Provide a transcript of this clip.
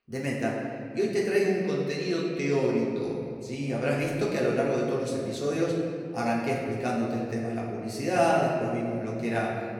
de Meta y hoy te traigo un contenido teórico. Sí, habrás visto que a lo largo de todos los episodios arranqué explicándote el tema de la publicidad, después vimos lo que era